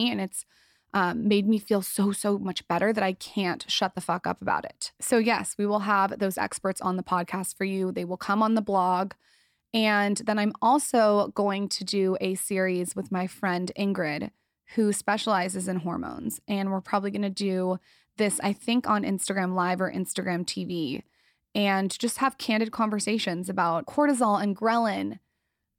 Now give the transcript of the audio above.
and it's um, made me feel so, so much better that I can't shut the fuck up about it. So, yes, we will have those experts on the podcast for you. They will come on the blog. And then I'm also going to do a series with my friend Ingrid, who specializes in hormones. And we're probably going to do this, I think, on Instagram Live or Instagram TV and just have candid conversations about cortisol and ghrelin.